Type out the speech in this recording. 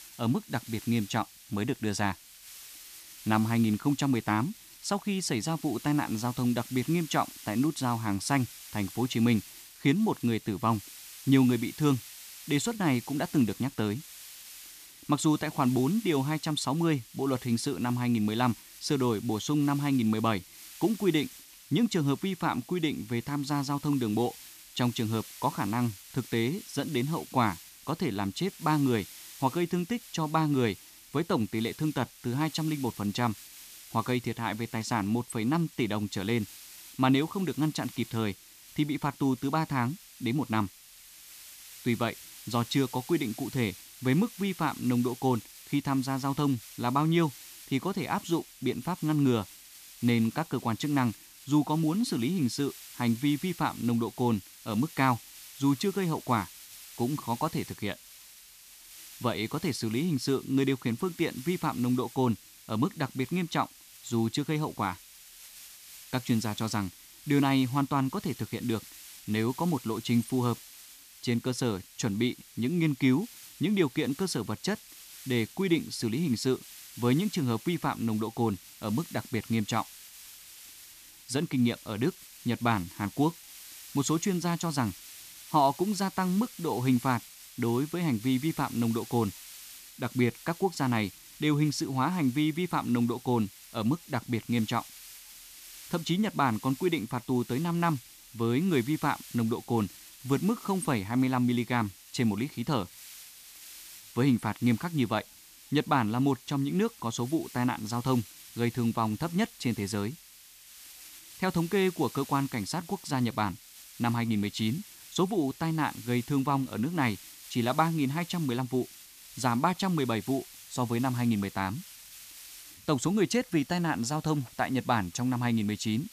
ở mức đặc biệt nghiêm trọng mới được đưa ra. Năm 2018, sau khi xảy ra vụ tai nạn giao thông đặc biệt nghiêm trọng tại nút giao hàng xanh, thành phố Hồ Chí Minh khiến một người tử vong, nhiều người bị thương, đề xuất này cũng đã từng được nhắc tới. Mặc dù tại khoản 4 điều 260 Bộ luật hình sự năm 2015 sửa đổi bổ sung năm 2017 cũng quy định những trường hợp vi phạm quy định về tham gia giao thông đường bộ trong trường hợp có khả năng thực tế dẫn đến hậu quả có thể làm chết 3 người hoặc gây thương tích cho 3 người với tổng tỷ lệ thương tật từ 201% hoặc gây thiệt hại về tài sản 1,5 tỷ đồng trở lên mà nếu không được ngăn chặn kịp thời thì bị phạt tù từ 3 tháng đến 1 năm. Tuy vậy Do chưa có quy định cụ thể về mức vi phạm nồng độ cồn khi tham gia giao thông là bao nhiêu thì có thể áp dụng biện pháp ngăn ngừa nên các cơ quan chức năng dù có muốn xử lý hình sự hành vi vi phạm nồng độ cồn ở mức cao dù chưa gây hậu quả cũng khó có thể thực hiện. Vậy có thể xử lý hình sự người điều khiển phương tiện vi phạm nồng độ cồn ở mức đặc biệt nghiêm trọng dù chưa gây hậu quả. Các chuyên gia cho rằng điều này hoàn toàn có thể thực hiện được nếu có một lộ trình phù hợp. Trên cơ sở chuẩn bị những nghiên cứu, những điều kiện cơ sở vật chất để quy định xử lý hình sự với những trường hợp vi phạm nồng độ cồn ở mức đặc biệt nghiêm trọng. Dẫn kinh nghiệm ở Đức, Nhật Bản, Hàn Quốc, một số chuyên gia cho rằng họ cũng gia tăng mức độ hình phạt đối với hành vi vi phạm nồng độ cồn. Đặc biệt, các quốc gia này đều hình sự hóa hành vi vi phạm nồng độ cồn ở mức đặc biệt nghiêm trọng. Thậm chí Nhật Bản còn quy định phạt tù tới 5 năm với người vi phạm nồng độ cồn vượt mức 0,25mg trên 1 lít khí thở. Với hình phạt nghiêm khắc như vậy, Nhật Bản là một trong những nước có số vụ tai nạn giao thông gây thương vong thấp nhất trên thế giới. Theo thống kê của Cơ quan Cảnh sát Quốc gia Nhật Bản, năm 2019, số vụ tai nạn gây thương vong ở nước này chỉ là 3.215 vụ, giảm 317 vụ so với năm 2018. Tổng số người chết vì tai nạn giao thông tại Nhật Bản trong năm 2019